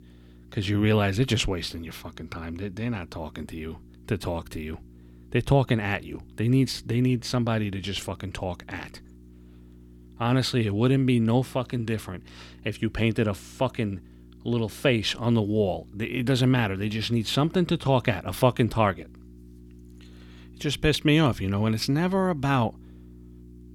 you realize they're just wasting your fucking time. They, they're not talking to you to talk to you. They're talking at you. they need they need somebody to just fucking talk at. Honestly, it wouldn't be no fucking different if you painted a fucking little face on the wall. It doesn't matter. They just need something to talk at, a fucking target. It just pissed me off, you know, and it's never about.